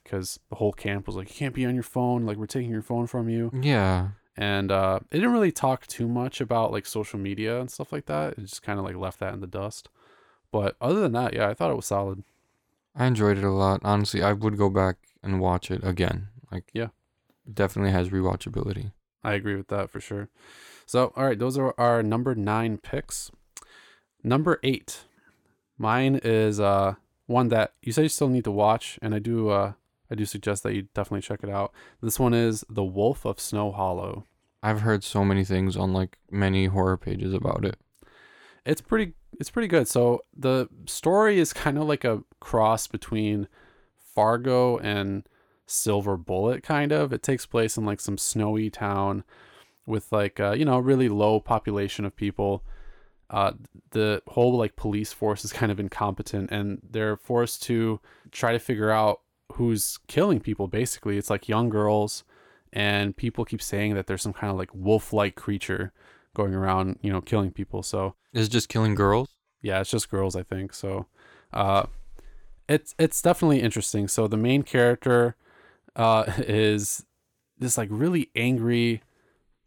because the whole camp was like you can't be on your phone like we're taking your phone from you yeah and uh it didn't really talk too much about like social media and stuff like that it just kind of like left that in the dust but other than that yeah i thought it was solid i enjoyed it a lot honestly i would go back and watch it again like yeah it definitely has rewatchability i agree with that for sure so, all right, those are our number nine picks. Number eight, mine is uh, one that you say you still need to watch, and I do. Uh, I do suggest that you definitely check it out. This one is the Wolf of Snow Hollow. I've heard so many things on like many horror pages about it. It's pretty. It's pretty good. So the story is kind of like a cross between Fargo and Silver Bullet. Kind of. It takes place in like some snowy town. With like, uh, you know, really low population of people, uh, the whole like police force is kind of incompetent, and they're forced to try to figure out who's killing people. Basically, it's like young girls, and people keep saying that there is some kind of like wolf-like creature going around, you know, killing people. So, is it just killing girls? Yeah, it's just girls, I think. So, uh, it's it's definitely interesting. So, the main character uh, is this like really angry.